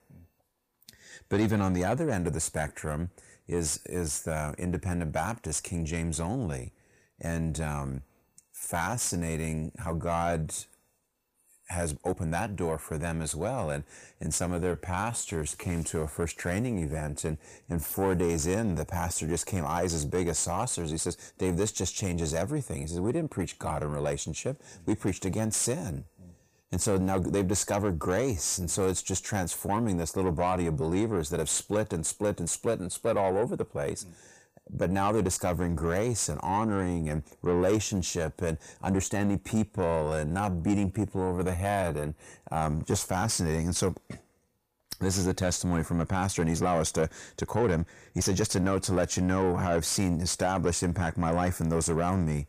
But even on the other end of the spectrum is is the independent Baptist, King James only, and um, fascinating how God has opened that door for them as well and and some of their pastors came to a first training event and and 4 days in the pastor just came eyes as big as saucers he says Dave this just changes everything he says we didn't preach God in relationship we preached against sin and so now they've discovered grace and so it's just transforming this little body of believers that have split and split and split and split all over the place but now they're discovering grace and honoring and relationship and understanding people and not beating people over the head and um, just fascinating and so this is a testimony from a pastor and he's allowed us to, to quote him he said just a note to let you know how i've seen established impact my life and those around me